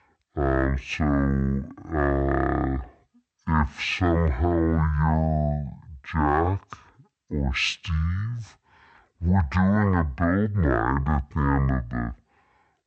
Um, so, uh, if somehow you're Jack or Steve, we're doing a build night at the end of the